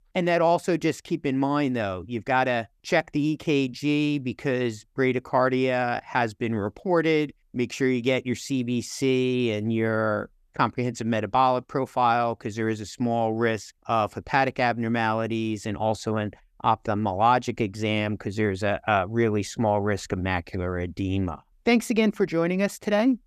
And that also just keep in mind, though, you've got to check the EKG because bradycardia has been reported. Make sure you get your CBC and your comprehensive metabolic profile because there is a small risk of hepatic abnormalities and also an ophthalmologic exam because there's a, a really small risk of macular edema. Thanks again for joining us today.